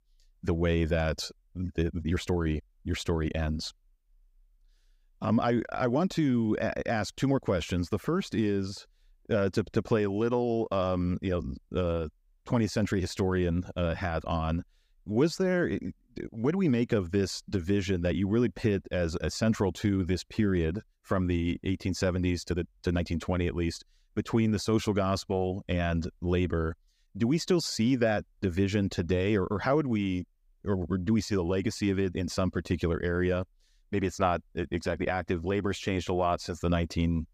the way that the, your story your story ends? Um, I I want to a- ask two more questions. The first is uh, to, to play a little um, you know uh, 20th century historian uh, hat on. Was there what do we make of this division that you really pit as a central to this period from the 1870s to the to 1920 at least? Between the social gospel and labor, do we still see that division today, or, or how would we, or do we see the legacy of it in some particular area? Maybe it's not exactly active. Labor's changed a lot since the 1920s,